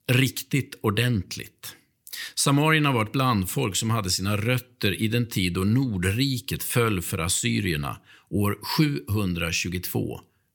riktigt ordentligt. Samarierna var ett folk som hade sina rötter i den tid då nordriket föll för assyrierna, år 722